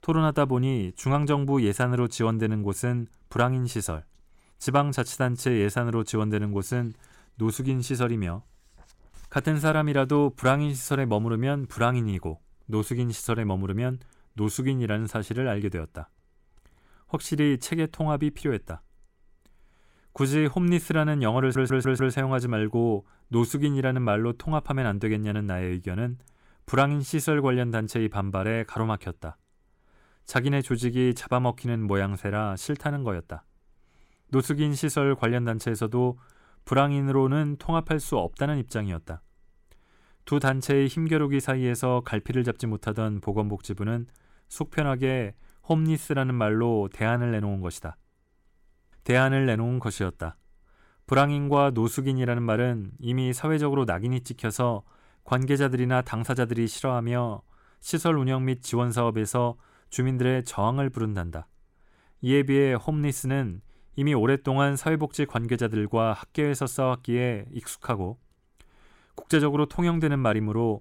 토론하다 보니 중앙정부 예산으로 지원되는 곳은 불황인 시설, 지방자치단체 예산으로 지원되는 곳은 노숙인 시설이며 같은 사람이라도 불황인 시설에 머무르면 불황인이고 노숙인 시설에 머무르면 노숙인이라는 사실을 알게 되었다. 확실히 책의 통합이 필요했다. 굳이 홈리스라는 영어를 사용하지 말고 노숙인이라는 말로 통합하면 안 되겠냐는 나의 의견은 불황인 시설 관련 단체의 반발에 가로막혔다. 자기네 조직이 잡아먹히는 모양새라 싫다는 거였다. 노숙인 시설 관련 단체에서도 불황인으로는 통합할 수 없다는 입장이었다. 두 단체의 힘겨루기 사이에서 갈피를 잡지 못하던 보건복지부는 속편하게 홈리스라는 말로 대안을 내놓은 것이다 대안을 내놓은 것이었다 불랑인과 노숙인이라는 말은 이미 사회적으로 낙인이 찍혀서 관계자들이나 당사자들이 싫어하며 시설 운영 및 지원 사업에서 주민들의 저항을 부른단다 이에 비해 홈리스는 이미 오랫동안 사회복지 관계자들과 학계에서 싸웠기에 익숙하고 국제적으로 통용되는 말이므로